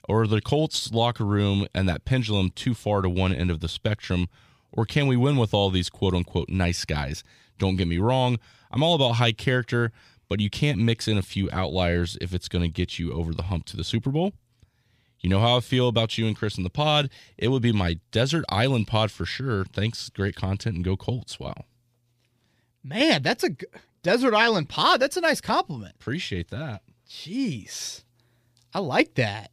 Or are the Colts locker room and that pendulum too far to one end of the spectrum? Or can we win with all these quote unquote nice guys? Don't get me wrong. I'm all about high character, but you can't mix in a few outliers if it's going to get you over the hump to the Super Bowl. You know how I feel about you and Chris and the pod? It would be my Desert Island pod for sure. Thanks. Great content and go Colts. Wow. Man, that's a g- Desert Island pod. That's a nice compliment. Appreciate that. Jeez. I like that.